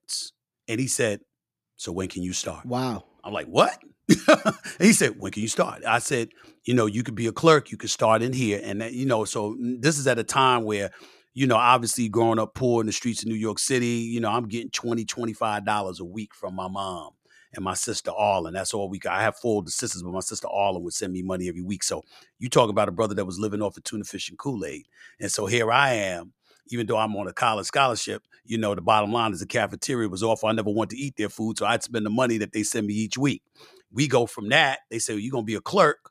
and he said, So when can you start? Wow. I'm like, What? he said, When can you start? I said, You know, you could be a clerk, you could start in here. And, that, you know, so this is at a time where, you know, obviously growing up poor in the streets of New York City, you know, I'm getting 20 $25 a week from my mom. And my sister Arlen, that's all we got. I have four older sisters, but my sister Arlen would send me money every week. So you talk about a brother that was living off of tuna fish and Kool Aid. And so here I am, even though I'm on a college scholarship, you know, the bottom line is the cafeteria was awful. I never want to eat their food. So I'd spend the money that they send me each week. We go from that, they say, well, you're going to be a clerk